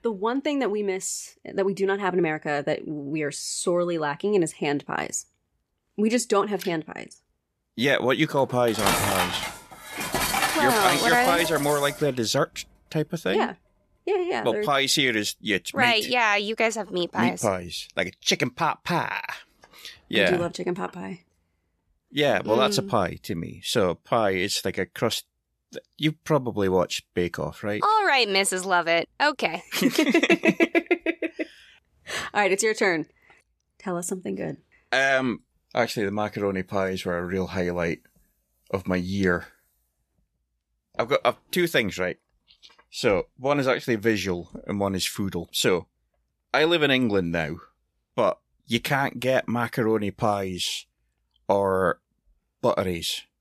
The one thing that we miss, that we do not have in America, that we are sorely lacking in is hand pies. We just don't have hand pies. Yeah, what you call pies aren't pies. Well, your I think your are pies they? are more likely a dessert type of thing. Yeah, yeah, yeah. Well, they're... pies here is yeah, it's right. Meat. Yeah, you guys have meat pies. Meat pies, like a chicken pot pie. Yeah, I do love chicken pot pie. Yeah, well, mm-hmm. that's a pie to me. So pie is like a crust. You probably watch Bake Off, right? All right, Mrs. Lovett. Okay. All right, it's your turn. Tell us something good. Um. Actually, the macaroni pies were a real highlight of my year. I've got I've two things right. So, one is actually visual and one is foodal. So, I live in England now, but you can't get macaroni pies or butteries